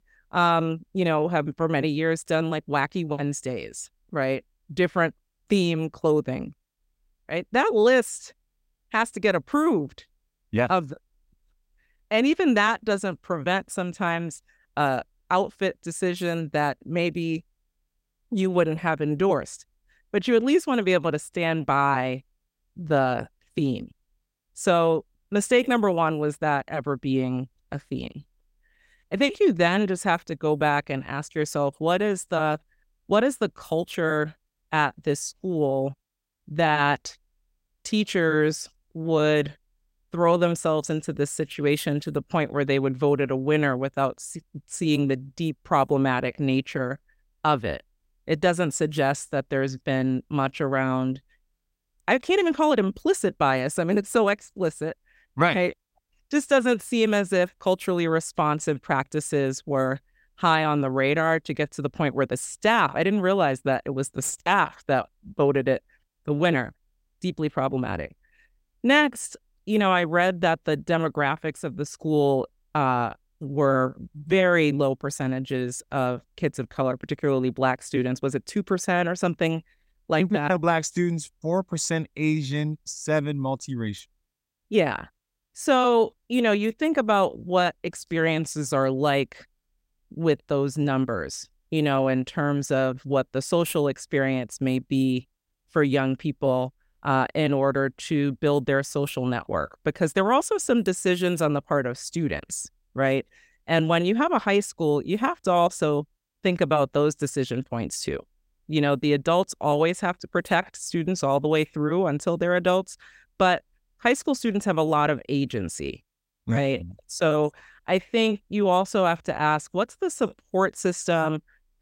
um, you know, have for many years done like wacky Wednesdays, right? Different theme clothing, right? That list has to get approved, yeah. Of the... And even that doesn't prevent sometimes a outfit decision that maybe you wouldn't have endorsed but you at least want to be able to stand by the theme so mistake number one was that ever being a theme i think you then just have to go back and ask yourself what is the what is the culture at this school that teachers would throw themselves into this situation to the point where they would vote it a winner without see- seeing the deep problematic nature of it it doesn't suggest that there's been much around, I can't even call it implicit bias. I mean, it's so explicit. Right. right. Just doesn't seem as if culturally responsive practices were high on the radar to get to the point where the staff, I didn't realize that it was the staff that voted it the winner. Deeply problematic. Next, you know, I read that the demographics of the school, uh, were very low percentages of kids of color, particularly Black students. Was it two percent or something like that? Black students, four percent Asian, seven multiracial. Yeah. So you know, you think about what experiences are like with those numbers. You know, in terms of what the social experience may be for young people uh, in order to build their social network, because there were also some decisions on the part of students. Right. And when you have a high school, you have to also think about those decision points too. You know, the adults always have to protect students all the way through until they're adults, but high school students have a lot of agency. Right. right? So I think you also have to ask what's the support system